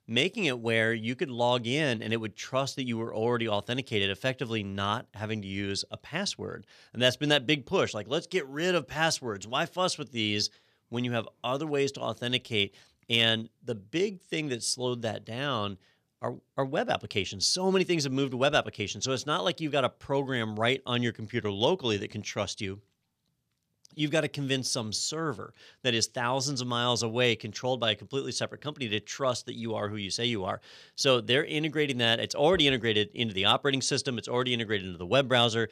making it where you could log in and it would trust that you were already authenticated effectively not having to use a password and that's been that big push like let's get rid of passwords why fuss with these when you have other ways to authenticate and the big thing that slowed that down our web applications so many things have moved to web applications so it's not like you've got a program right on your computer locally that can trust you you've got to convince some server that is thousands of miles away controlled by a completely separate company to trust that you are who you say you are so they're integrating that it's already integrated into the operating system it's already integrated into the web browser